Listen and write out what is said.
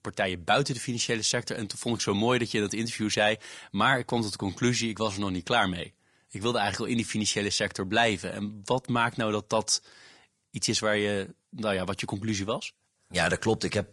partijen buiten de financiële sector. En toen vond ik zo mooi dat je dat interview zei. Maar ik kwam tot de conclusie: ik was er nog niet klaar mee. Ik wilde eigenlijk wel in die financiële sector blijven. En wat maakt nou dat dat iets is waar je. Nou ja, wat je conclusie was? Ja, dat klopt. Ik heb